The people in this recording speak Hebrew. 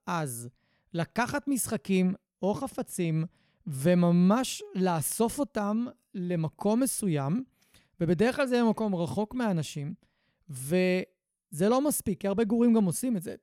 עז לקחת משחקים או חפצים וממש לאסוף אותם למקום מסוים, ובדרך כלל זה יהיה מקום רחוק מהאנשים, וזה לא מספיק, כי הרבה גורים גם עושים את זה,